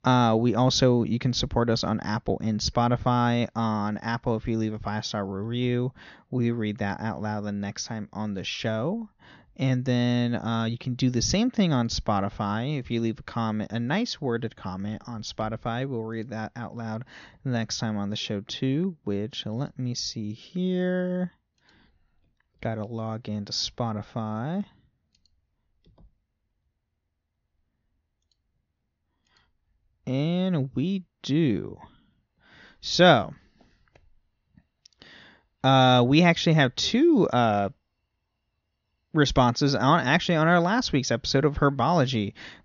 uh, we also, you can support us on Apple and Spotify. On Apple, if you leave a five star review, we read that out loud the next time on the show. And then uh, you can do the same thing on Spotify. If you leave a comment, a nice worded comment on Spotify, we'll read that out loud the next time on the show, too. Which, let me see here. Gotta log into Spotify. And we do so. Uh, we actually have two uh, responses on actually on our last week's episode of Herbology.